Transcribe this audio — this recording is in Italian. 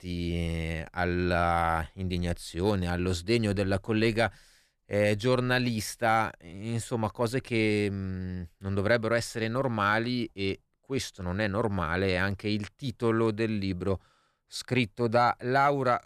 eh, all'indignazione, allo sdegno della collega. Eh, giornalista, insomma cose che mh, non dovrebbero essere normali e questo non è normale, è anche il titolo del libro scritto da Laura